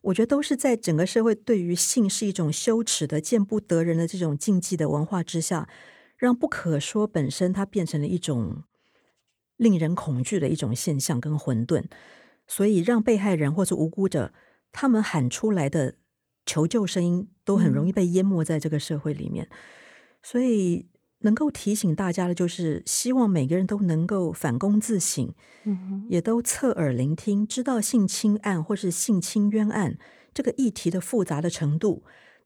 我觉得都是在整个社会对于性是一种羞耻的、见不得人的这种禁忌的文化之下，让不可说本身它变成了一种令人恐惧的一种现象跟混沌，所以让被害人或是无辜者他们喊出来的求救声音都很容易被淹没在这个社会里面，嗯、所以。能够提醒大家的，就是希望每个人都能够反躬自省，嗯，也都侧耳聆听，知道性侵案或是性侵冤案这个议题的复杂的程度